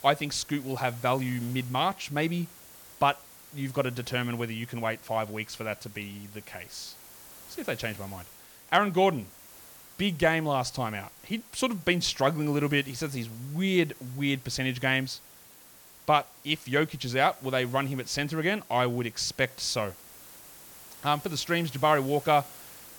I think Scoot will have value mid March, maybe, but you've got to determine whether you can wait five weeks for that to be the case. See if they change my mind. Aaron Gordon. Big game last time out. He'd sort of been struggling a little bit. He says he's had these weird, weird percentage games. But if Jokic is out, will they run him at centre again? I would expect so. Um, for the streams, Jabari Walker, uh,